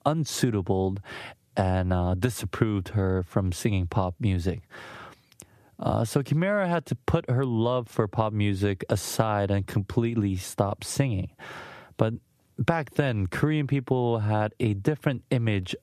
unsuitable. And uh, disapproved her from singing pop music, uh, so Chimera had to put her love for pop music aside and completely stop singing. But. Back then, Korean people had a different image